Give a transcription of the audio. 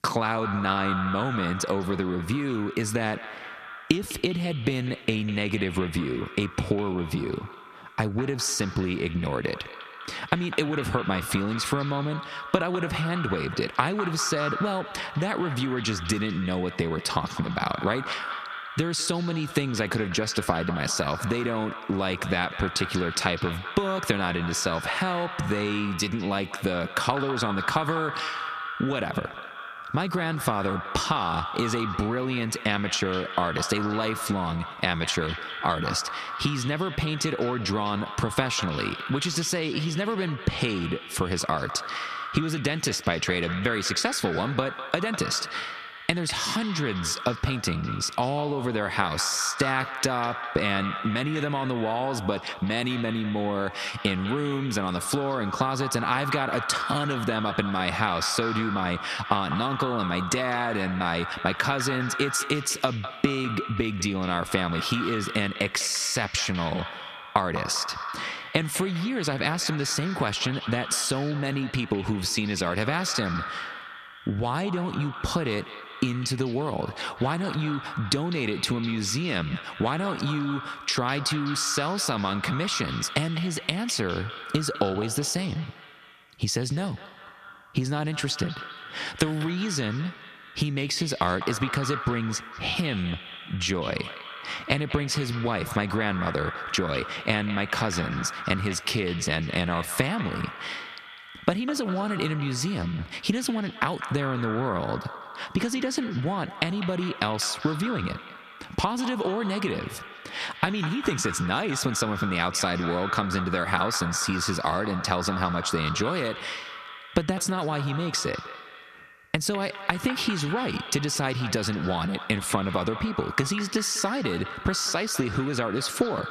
Cloud Nine moment over the review is that. If it had been a negative review, a poor review, I would have simply ignored it. I mean, it would have hurt my feelings for a moment, but I would have hand waved it. I would have said, well, that reviewer just didn't know what they were talking about, right? There are so many things I could have justified to myself. They don't like that particular type of book. They're not into self help. They didn't like the colors on the cover. Whatever. My grandfather, Pa, is a brilliant amateur artist, a lifelong amateur artist. He's never painted or drawn professionally, which is to say, he's never been paid for his art. He was a dentist by trade, a very successful one, but a dentist and there's hundreds of paintings all over their house stacked up and many of them on the walls but many many more in rooms and on the floor and closets and i've got a ton of them up in my house so do my aunt and uncle and my dad and my my cousins it's it's a big big deal in our family he is an exceptional artist and for years i've asked him the same question that so many people who've seen his art have asked him why don't you put it into the world? Why don't you donate it to a museum? Why don't you try to sell some on commissions? And his answer is always the same. He says, No, he's not interested. The reason he makes his art is because it brings him joy. And it brings his wife, my grandmother, joy, and my cousins, and his kids, and, and our family. But he doesn't want it in a museum, he doesn't want it out there in the world. Because he doesn't want anybody else reviewing it, positive or negative. I mean, he thinks it's nice when someone from the outside world comes into their house and sees his art and tells them how much they enjoy it, but that's not why he makes it. And so I, I think he's right to decide he doesn't want it in front of other people, because he's decided precisely who his art is for.